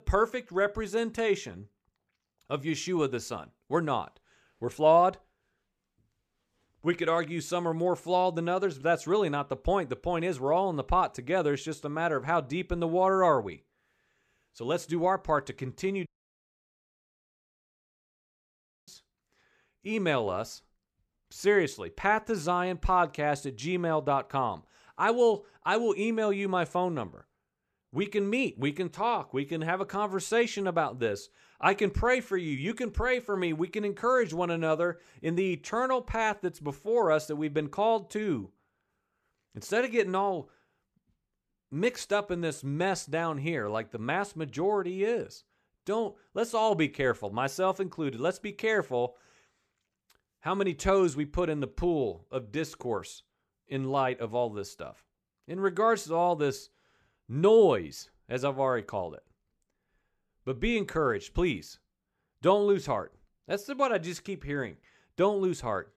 perfect representation of Yeshua the Son we're not we're flawed we could argue some are more flawed than others but that's really not the point the point is we're all in the pot together it's just a matter of how deep in the water are we so let's do our part to continue concerns email us seriously path to Zion at gmail.com i will i will email you my phone number we can meet we can talk we can have a conversation about this I can pray for you, you can pray for me, we can encourage one another in the eternal path that's before us that we've been called to. Instead of getting all mixed up in this mess down here like the mass majority is. Don't let's all be careful, myself included, let's be careful how many toes we put in the pool of discourse in light of all this stuff. In regards to all this noise as I've already called it but be encouraged, please. Don't lose heart. That's what I just keep hearing. Don't lose heart.